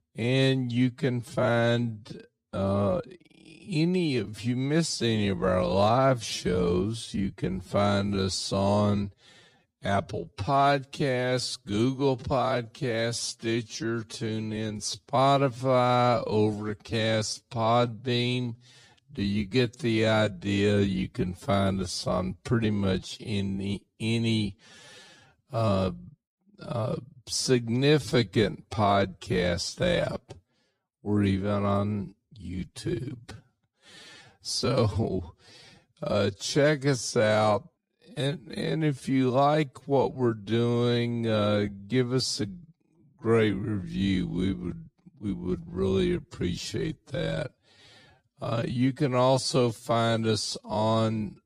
And you can find uh any if you miss any of our live shows, you can find us on Apple Podcasts, Google Podcasts, Stitcher, Tune In Spotify, Overcast Podbean. Do you get the idea? You can find us on pretty much any any uh, uh significant podcast app or even on YouTube. So uh check us out and, and if you like what we're doing, uh give us a great review. We would we would really appreciate that. Uh, you can also find us on